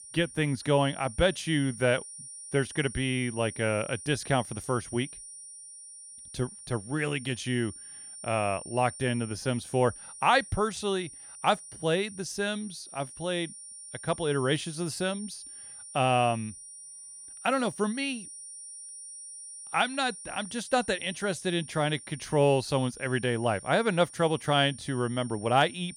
get things going, I bet you that there's going to be like a, a discount for the first week to to really get you uh locked into the Sims 4. I personally, I've played the Sims, I've played a couple iterations of the Sims. Um I don't know, for me I'm not I'm just not that interested in trying to control someone's everyday life. I have enough trouble trying to remember what I eat